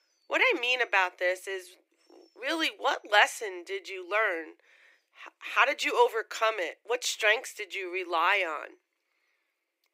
what I mean about this is really, what lesson did you learn? How did you overcome it? What strengths did you rely on?